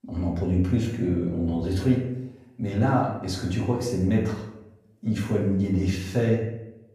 on en produit plus qu'on en détruit. Mais là, est-ce que tu crois que c'est mettre. Il faut aligner des faits,